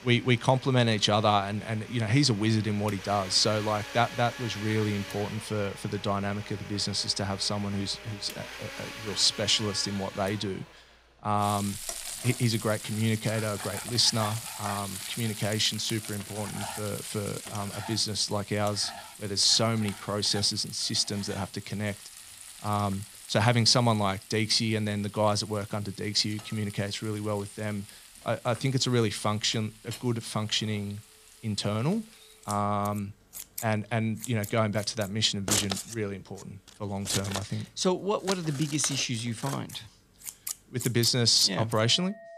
we we complement each other, and and you know he's a wizard in what he does. So like that that was really important for for the dynamic of the business is to have someone who's who's a, a real specialist in what they do. Um, He's a great communicator, a great listener. Um, communication super important for for um, a business like ours where there's so many processes and systems that have to connect. Um, so having someone like Dexi and then the guys that work under Dexi who communicates really well with them, I, I think it's a really function a good functioning internal. Um, and and you know going back to that mission and vision really important for long term. I think. So what, what are the biggest issues you find? With the business yeah. operationally?